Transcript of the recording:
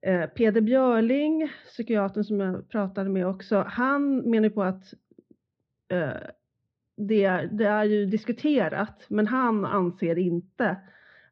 Eh, Peder Björling, psykiatern som jag pratade med också, han menar ju på att eh, det, är, det är ju diskuterat, men han anser inte